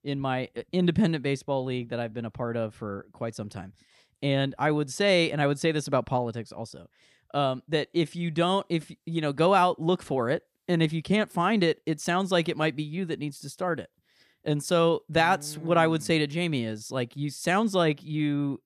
in my independent baseball league that I've been a part of for quite some time. And I would say, and I would say this about politics also, um, that if you don't, if you know, go out, look for it. And if you can't find it, it sounds like it might be you that needs to start it. And so that's what I would say to Jamie is like you sounds like you